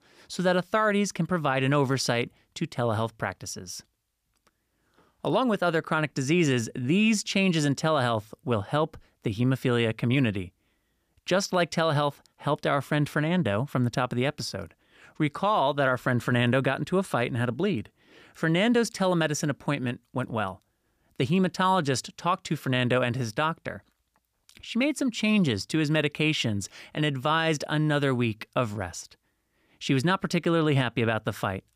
so that authorities can provide an oversight to telehealth practices. Along with other chronic diseases, these changes in telehealth will help the hemophilia community. Just like telehealth helped our friend Fernando from the top of the episode. Recall that our friend Fernando got into a fight and had a bleed. Fernando's telemedicine appointment went well. The hematologist talked to Fernando and his doctor. She made some changes to his medications and advised another week of rest. She was not particularly happy about the fight,